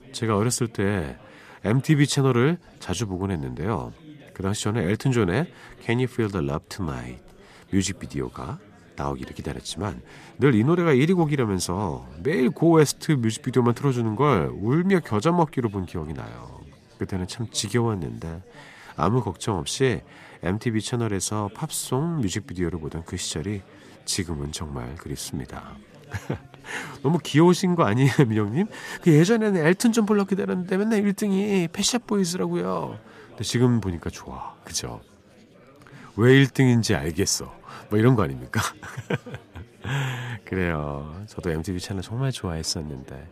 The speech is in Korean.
제가 어렸을 때 MTV 채널을 자주 보곤했는데요. 그 당시 저는 엘튼 존의 Can You Feel the Love Tonight 뮤직비디오가 나오기를 기다렸지만 늘이 노래가 1위 곡이라면서 매일 Go West 뮤직비디오만 틀어주는 걸 울며 겨자먹기로 본 기억이 나요. 그때는 참 지겨웠는데 아무 걱정 없이 MTV 채널에서 팝송 뮤직비디오를 보던 그 시절이 지금은 정말 그립습니다 너무 귀여우신 거 아니에요 민영님 그 예전에는 엘튼 좀불렀기다 했는데 맨날 1등이 패샷보이스라고요 근데 지금 보니까 좋아 그죠? 왜 1등인지 알겠어 뭐 이런 거 아닙니까? 그래요 저도 MTV 채널 정말 좋아했었는데